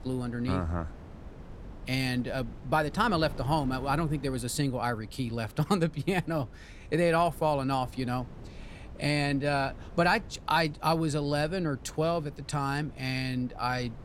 glue underneath. Uh-huh. And uh, by the time I left the home, I, I don't think there was a single Ivory key left on the piano. They had all fallen off, you know. And, uh, but I, I, I was 11 or 12 at the time, and I